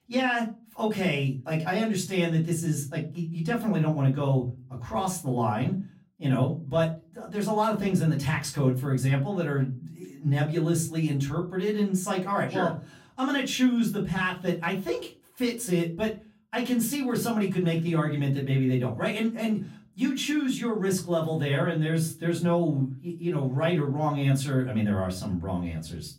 yeah, okay, like I understand that this is like you definitely don't want to go across the line, you know. But there's a lot of things in the tax code, for example, that are, nebulously interpreted, and it's like, all right, sure. well, I'm going to choose the path that I think fits it but i can see where somebody could make the argument that maybe they don't right and and you choose your risk level there and there's there's no you know right or wrong answer i mean there are some wrong answers